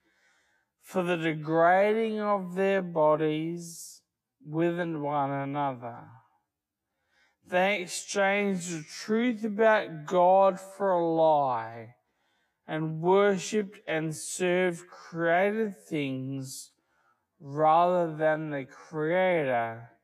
for the degrading of their bodies within one another they exchanged the truth about god for a lie and worshipped and served created things rather than the creator